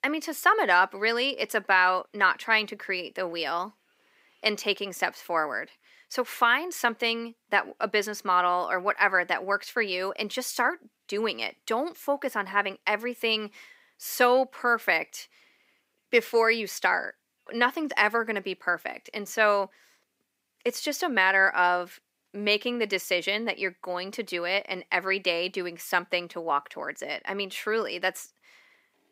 I mean, to sum it up, really, it's about not trying to create the wheel and taking steps forward. So find something that a business model or whatever that works for you and just start doing it. Don't focus on having everything so perfect before you start. Nothing's ever going to be perfect. And so it's just a matter of making the decision that you're going to do it and every day doing something to walk towards it i mean truly that's,